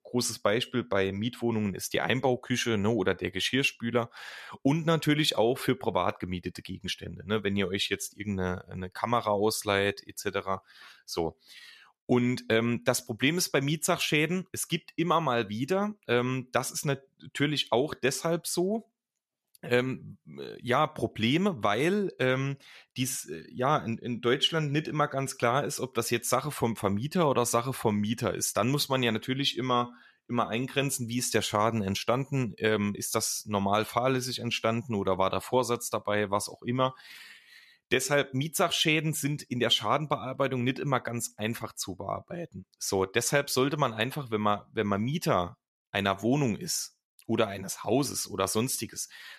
großes Beispiel bei Mietwohnungen ist die Einbauküche ne, oder der Geschirrspüler und natürlich auch für privat gemietete Gegenstände. Ne, wenn ihr euch jetzt irgendeine eine Kamera ausleiht etc. So, und ähm, das Problem ist bei Mietsachschäden, es gibt immer mal wieder, ähm, das ist natürlich auch deshalb so, ähm, ja, Probleme, weil ähm, dies äh, ja in, in Deutschland nicht immer ganz klar ist, ob das jetzt Sache vom Vermieter oder Sache vom Mieter ist. Dann muss man ja natürlich immer, immer eingrenzen, wie ist der Schaden entstanden, ähm, ist das normal fahrlässig entstanden oder war da Vorsatz dabei, was auch immer. Deshalb, Mietsachschäden sind in der Schadenbearbeitung nicht immer ganz einfach zu bearbeiten. So, deshalb sollte man einfach, wenn man, wenn man Mieter einer Wohnung ist oder eines Hauses oder Sonstiges,